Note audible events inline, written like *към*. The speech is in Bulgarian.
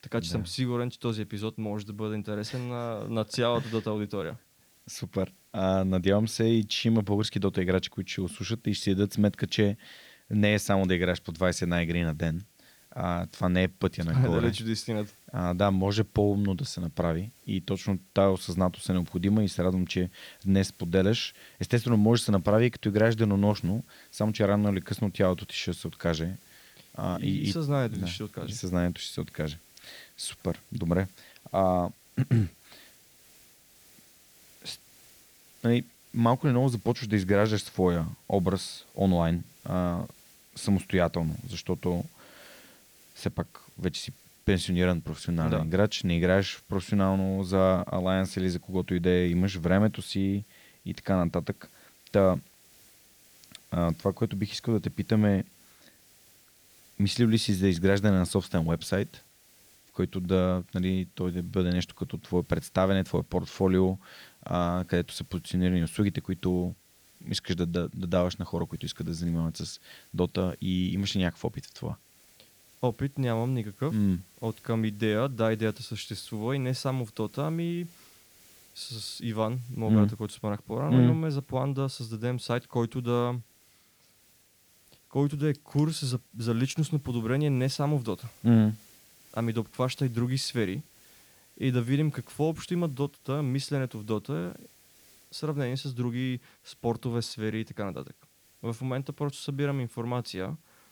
Така че да. съм сигурен, че този епизод може да бъде интересен на, на цялата дата аудитория. *съпълзвър* Супер. А, надявам се и че има български дота играчи, които ще го и ще си дадат сметка, че не е само да играеш по 21 игри на ден. А, това не е пътя това на него. Е да, Да, може по-умно да се направи. И точно тази осъзнато се е необходима и се радвам, че днес споделяш. Естествено, може да се направи като играеш нощно, само че рано или късно тялото ти ще се откаже. А, и, и, съзнанието да, ти ще откаже. Съзнанието ще се откаже. Супер, добре. А, *към* С, нали, малко ли много започваш да изграждаш своя образ онлайн а, самостоятелно, защото. Все пак вече си пенсиониран професионален да. играч, не играеш професионално за Alliance или за когото идея, имаш времето си и така нататък. Та, а, това, което бих искал да те питаме: мислил ли си за изграждане на собствен вебсайт, в който да, нали, той да бъде нещо като твое представене, твое портфолио, а, където са позиционирани услугите, които искаш да, да, да даваш на хора, които искат да се занимават с Дота и имаш ли някакъв опит в това? Опит нямам никакъв, mm. от към идея, да идеята съществува и не само в Дота, ами с Иван, младо mm. който споменах по-рано, mm. имаме за план да създадем сайт, който да който да е курс за, за личностно подобрение не само в Дота, mm. ами да обхваща и други сфери и да видим какво общо има дота, мисленето в Дота, в сравнение с други спортове сфери и така нататък. В момента просто събирам информация,